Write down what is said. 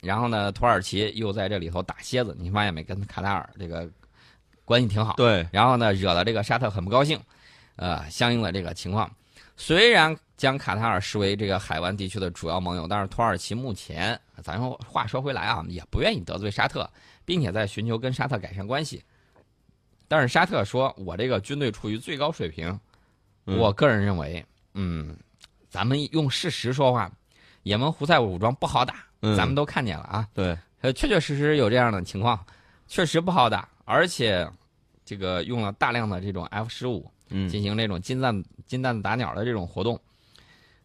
然后呢，土耳其又在这里头打蝎子，你发现没？跟卡塔尔这个关系挺好。对。然后呢，惹了这个沙特很不高兴，呃，相应的这个情况，虽然将卡塔尔视为这个海湾地区的主要盟友，但是土耳其目前，咱说话说回来啊，也不愿意得罪沙特，并且在寻求跟沙特改善关系。但是沙特说，我这个军队处于最高水平。我个人认为，嗯,嗯。咱们用事实说话，也门胡塞武装不好打、嗯，咱们都看见了啊。对，呃，确确实实有这样的情况，确实不好打，而且这个用了大量的这种 F 十五，进行这种金蛋、嗯、金蛋打鸟的这种活动